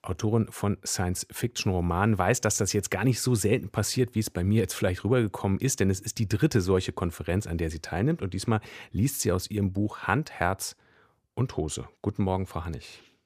Autorin von Science-Fiction-Romanen weiß, dass das jetzt gar nicht so selten passiert, wie es bei mir jetzt vielleicht rübergekommen ist, denn es ist die dritte solche Konferenz, an der sie teilnimmt. Und diesmal liest sie aus ihrem Buch Hand, Herz und Hose. Guten Morgen, Frau Hannig.